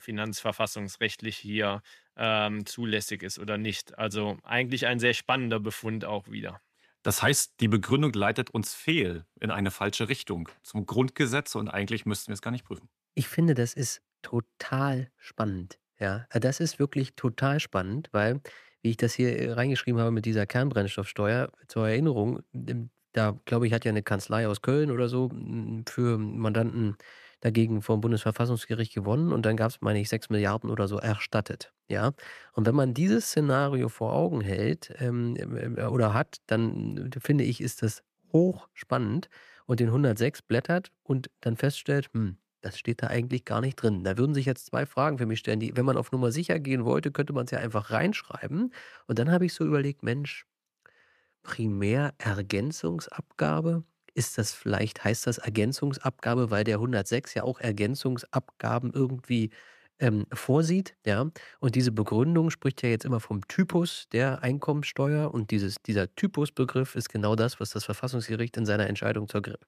finanzverfassungsrechtlich hier ähm, zulässig ist oder nicht. Also eigentlich ein sehr spannender Befund auch wieder. Das heißt, die Begründung leitet uns fehl in eine falsche Richtung zum Grundgesetz und eigentlich müssten wir es gar nicht prüfen. Ich finde, das ist total spannend. Ja, das ist wirklich total spannend, weil, wie ich das hier reingeschrieben habe mit dieser Kernbrennstoffsteuer, zur Erinnerung, da glaube ich, hat ja eine Kanzlei aus Köln oder so für Mandanten dagegen vom Bundesverfassungsgericht gewonnen und dann gab es, meine ich, sechs Milliarden oder so erstattet. Ja. Und wenn man dieses Szenario vor Augen hält ähm, oder hat, dann finde ich, ist das hoch spannend. Und den 106 blättert und dann feststellt, hm. Das steht da eigentlich gar nicht drin. Da würden sich jetzt zwei Fragen für mich stellen, die, wenn man auf Nummer sicher gehen wollte, könnte man es ja einfach reinschreiben. Und dann habe ich so überlegt: Mensch, Primär-Ergänzungsabgabe? Ist das vielleicht, heißt das Ergänzungsabgabe, weil der 106 ja auch Ergänzungsabgaben irgendwie ähm, vorsieht? Ja? Und diese Begründung spricht ja jetzt immer vom Typus der Einkommensteuer. Und dieses, dieser Typusbegriff ist genau das, was das Verfassungsgericht in seiner Entscheidung zur